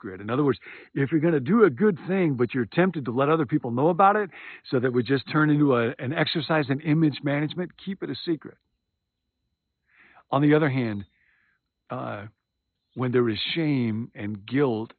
in other words if you're going to do a good thing but you're tempted to let other people know about it so that would just turn into a, an exercise in image management keep it a secret on the other hand uh when there is shame and guilt